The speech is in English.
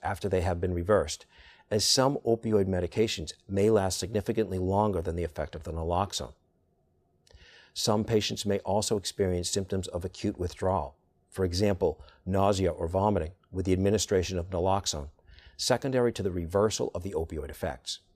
after they have been reversed, as some opioid medications may last significantly longer than the effect of the naloxone. Some patients may also experience symptoms of acute withdrawal, for example, nausea or vomiting, with the administration of naloxone. Secondary to the reversal of the opioid effects.